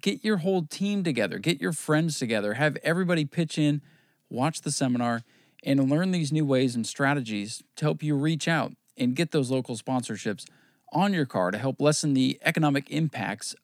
get your whole team together, get your friends together, have everybody pitch in, watch the seminar. And learn these new ways and strategies to help you reach out and get those local sponsorships on your car to help lessen the economic impacts